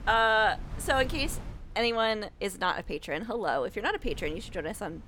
uh, so, in case anyone is not a patron, hello. If you're not a patron, you should join us on